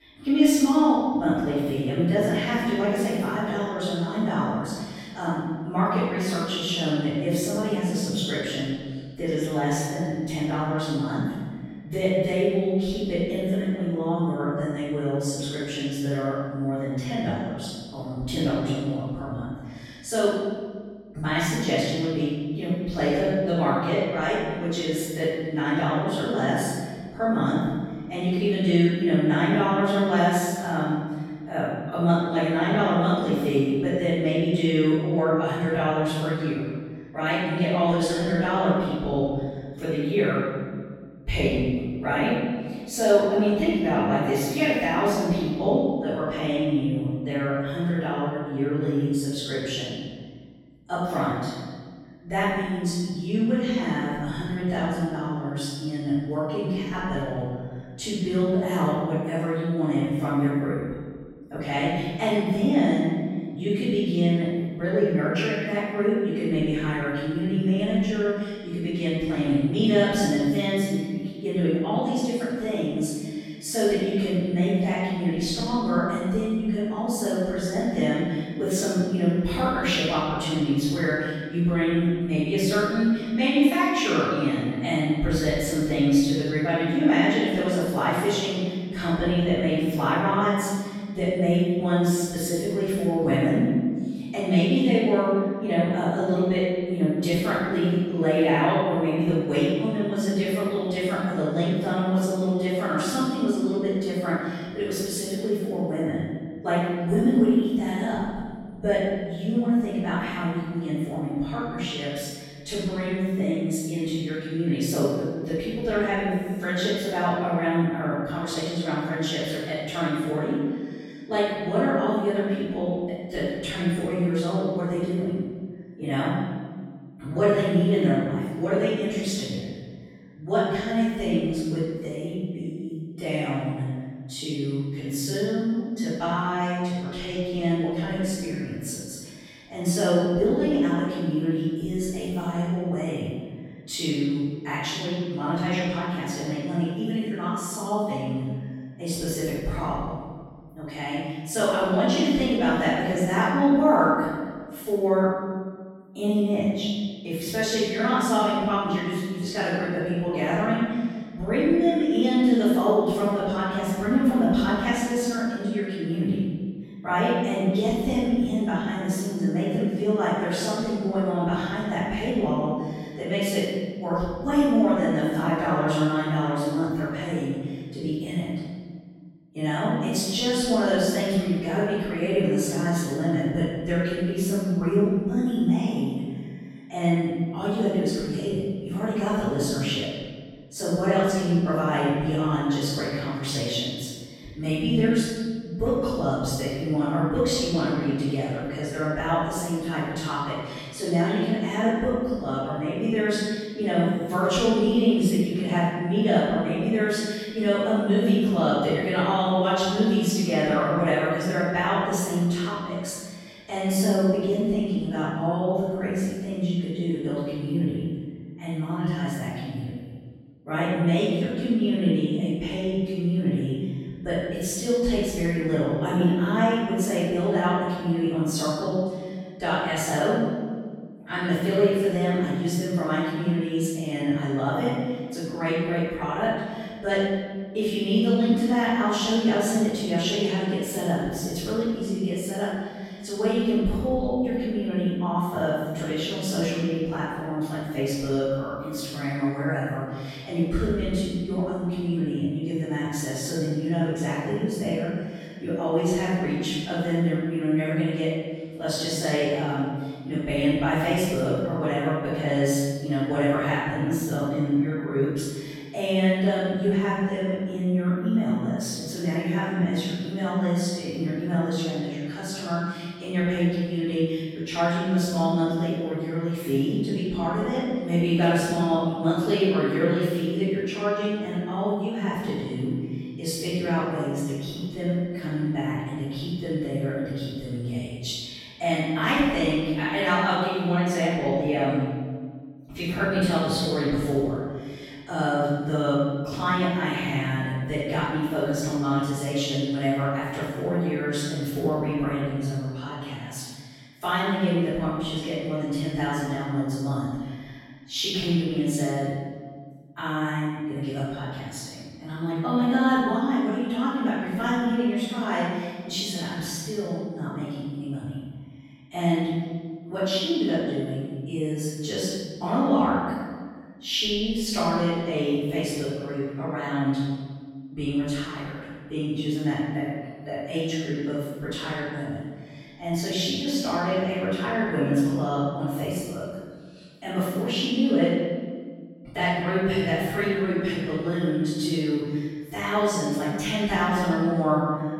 It can be a small monthly fee. I mean, it doesn't have to, like I say, $5 or $9. Um, market research has shown that if somebody has a subscription that is less than $10 a month, that they will keep it infinitely longer than they will subscriptions that are more than $10 or $10 or more per month. So my suggestion would be you know play the the market right which is that $9 or less per month and you could even do you know $9 or less um uh, a month like a $9 monthly fee but then maybe do or a $100 for a year right and get all those $100 people for the year paying you right so i mean think about it like this if you had a thousand people that were paying you their $100 yearly subscription up front that means you would have a hundred thousand dollars in working capital to build out whatever you wanted from your group, okay, and then. You could begin really nurturing that group. You could maybe hire a community manager. You could begin planning meetups and events, and you could begin doing all these different things so that you can make that community stronger. And then you could also present them with some, you know, partnership opportunities where you bring maybe a certain manufacturer in and present some things to the group. I mean, can you imagine if there was a fly fishing company that made fly rods that made ones specifically for women? Women. and maybe they were you know a, a little bit you know differently laid out or maybe the weight on them was a different little different or the length on them was a little different or something was a little bit different but it was specifically for women like women would eat that up but you want to think about how you can begin forming partnerships to bring things into your community so the the people that are having friendships about around or conversations around friendships are at, at turning 40 like what are all the other people that turning 40 years old what are they doing you know what do they need in their life what are they interested in what kind of things would they be down to consume to buy to partake in what kind of experiences and so building out a community is a viable way to actually monetize your podcast and make money even if you're not solving a specific problem Okay. So I want you to think about that because that will work for any niche. If, especially if you're not solving problems, you're just you just got a group of people gathering, bring them into the fold from the podcast, bring them from the podcast listener into your community, right? And get them in behind the scenes and make them feel like there's something going on behind that paywall that makes it worth way more than the $5 or $9 a month they're paying to be in it. You know, it's just one of those things where you've got to be creative and the sky's the limit, but there can be some real money made. And all you got to do is create it. You've already got the listenership. So, what else can you provide beyond just great conversations? Maybe there's Book clubs that you want, or books you want to read together because they're about the same type of topic. So now you can add a book club, or maybe there's, you know, virtual meetings that you could have meet up, or maybe there's, you know, a movie club that you're going to all watch movies together or whatever because they're about the same topics. And so begin thinking about all the crazy things you could do to build community and monetize that community, right? Make your community a paid community but it still takes very little i mean i would say build out a community on circle.so i'm an affiliate for them i use them for my communities and i love it it's a great great product but if you need the link to that, I'll show you I'll send it to you. I'll show you how to get set up. It's it's really easy to get set up. It's a way you can pull your community off of traditional social media platforms like Facebook or Instagram or wherever and you put them into your own community and you give them access. So then you know exactly who's there. You always have reach of them. They're you know never going to get Let's just say, um, you know, banned by Facebook or whatever, because, you know, whatever happens uh, in your groups. And um, you have them in your email list. And so now you have them as your email list. In your email list, you have them as your customer in your paid community. You're charging them a small monthly or yearly fee to be part of it. Maybe you've got a small monthly or yearly fee that you're charging. And all you have to do is figure out ways to keep them coming back and to keep them there and to keep them engaged. And I think, and I'll, I'll give you one example. The um, if you've heard me tell the story before of the client I had that got me focused on monetization. Whenever after four years and four rebrandings of her podcast, finally getting to the point where she was getting more than ten thousand downloads a month, she came to me and said, "I'm going to give up podcasting." And I'm like, "Oh my God, why? What are you talking about? You're finally hitting your stride." And she said, "I'm still not making any money." and what she ended up doing is just on a lark she started a facebook group around being retired being she was in that that that age group of retired women and so she just started a retired women's club on facebook and before she knew it that group had that free group had ballooned to Thousands, like 10,000 or more